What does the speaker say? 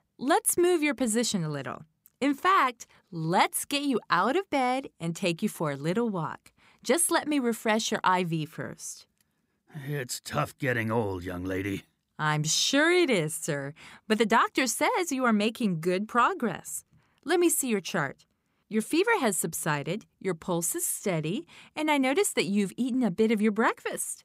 let's move your position a little in fact let's get you out of bed and take you for a little walk just let me refresh your iv first. It's tough getting old, young lady. I'm sure it is, sir. But the doctor says you are making good progress. Let me see your chart. Your fever has subsided, your pulse is steady, and I notice that you've eaten a bit of your breakfast.